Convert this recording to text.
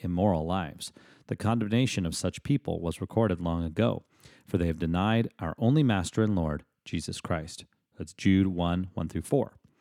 immoral lives. the condemnation of such people was recorded long ago, for they have denied our only master and lord, jesus christ. that's jude 1 1 through 4.